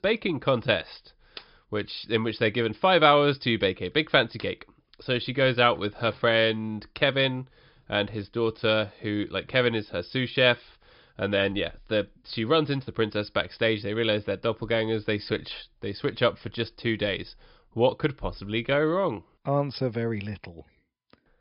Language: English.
baking contest, which in which they're given five hours to bake a big fancy cake. So she goes out with her friend Kevin and his daughter, who like Kevin is her sous chef. And then yeah, the, she runs into the princess backstage. They realise they're doppelgangers. They switch. They switch up for just two days. What could possibly go wrong? Answer very little.